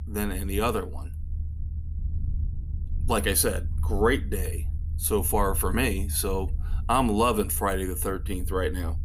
than any other one. Like I said, great day so far for me. So I'm loving Friday the 13th right now.